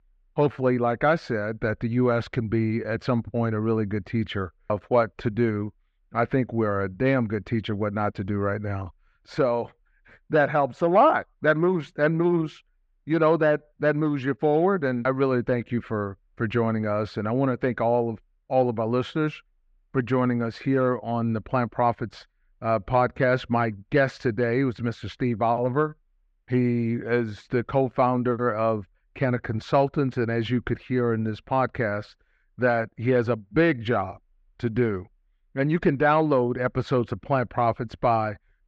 hopefully, like I said, that the U.S. can be at some point a really good teacher of what to do. I think we're a damn good teacher what not to do right now. So that helps a lot. That moves. That moves. You know that that moves you forward, and I really thank you for for joining us. And I want to thank all of all of our listeners for joining us here on the Plant Profits uh, podcast. My guest today was Mr. Steve Oliver. He is the co-founder of Canna Consultants, and as you could hear in this podcast, that he has a big job to do. And you can download episodes of Plant Profits by